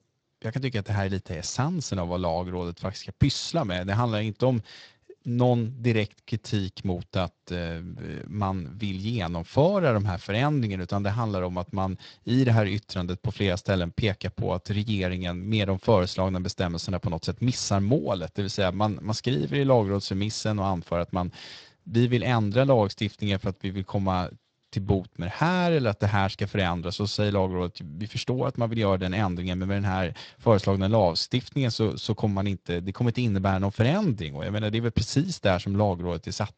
jag kan tycka att det här är lite essensen av vad lagrådet faktiskt ska pyssla med. Det handlar inte om någon direkt kritik mot att man vill genomföra de här förändringarna utan det handlar om att man i det här yttrandet på flera ställen pekar på att regeringen med de föreslagna bestämmelserna på något sätt missar målet. Det vill säga man, man skriver i lagrådsremissen och anför att man, vi vill ändra lagstiftningen för att vi vill komma till bot med det här eller att det här ska förändras och så säger Lagrådet, vi förstår att man vill göra den ändringen men med den här föreslagna lagstiftningen så, så kommer man inte, det kommer inte innebära någon förändring. och jag menar Det är väl precis där som Lagrådet är